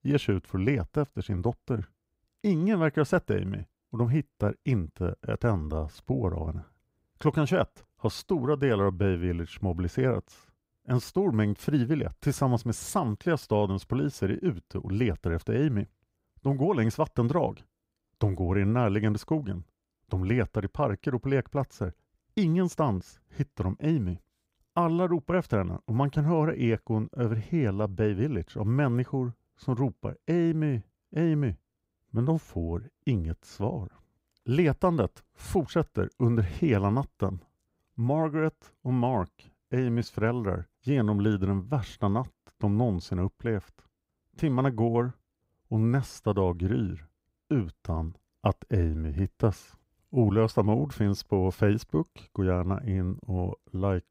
ger sig ut för att leta efter sin dotter. Ingen verkar ha sett Amy och de hittar inte ett enda spår av henne. Klockan 21 har stora delar av Bay Village mobiliserats. En stor mängd frivilliga tillsammans med samtliga stadens poliser är ute och letar efter Amy. De går längs vattendrag. De går i närliggande skogen. De letar i parker och på lekplatser. Ingenstans hittar de Amy. Alla ropar efter henne och man kan höra ekon över hela Bay Village av människor som ropar ”Amy, Amy”. Men de får inget svar. Letandet fortsätter under hela natten. Margaret och Mark, Amys föräldrar, genomlider den värsta natt de någonsin har upplevt. Timmarna går och nästa dag gryr utan att Amy hittas. Olösta mord finns på Facebook. Gå gärna in och